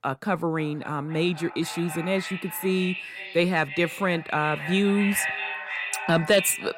uh, covering um, major issues, and as you can see, they have different uh, views. Um, that's